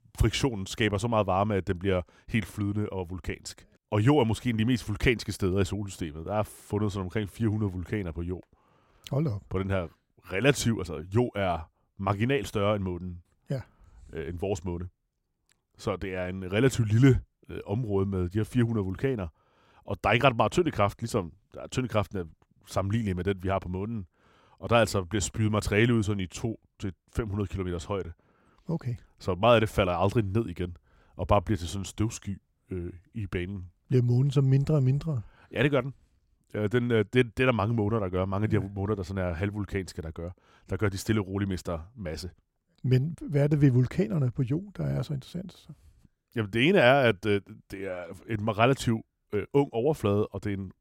friktionen skaber så meget varme, at den bliver helt flydende og vulkansk. Og jord er måske en af de mest vulkanske steder i solsystemet. Der er fundet sådan omkring 400 vulkaner på jord. Hold op. På den her relativ, altså jord er marginal større end måden. Ja. End vores måde. Så det er en relativt lille øh, område med de her 400 vulkaner. Og der er ikke ret meget tyndekraft, ligesom ja, tyndekraften er sammenlignet med den, vi har på månen. Og der er altså bliver spydet materiale ud sådan i 2-500 km højde. Okay. Så meget af det falder aldrig ned igen, og bare bliver til sådan en støvsky øh, i banen. er månen så mindre og mindre? Ja, det gør den. Ja, den det, det er der mange måneder der gør. Mange ja. af de måneder der er sådan her halvvulkanske, der gør. Der gør de stille, roligt mister masse. Men hvad er det ved vulkanerne på jord, der er så interessant? Så? Jamen det ene er, at øh, det er et relativt Øh, ung overflade, og det er en,